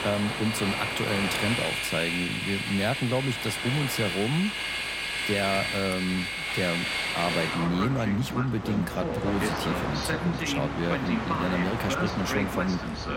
ähm, und so einen aktuellen Trend aufzeigen. Wir merken, glaube ich, dass um uns herum der ähm, der Arbeitnehmer nicht unbedingt gerade positiv in die Zukunft schaut. Wir in, in Amerika spricht man schon von